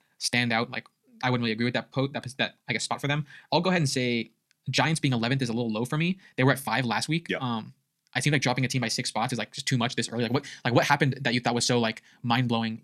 standout, like, I wouldn't really agree with that, po- that, that I guess, spot for them. I'll go ahead and say Giants being 11th is a little low for me. They were at five last week. Yeah. Um, I seem like dropping a team by six spots is like just too much this early. Like what, like what happened that you thought was so like mind blowing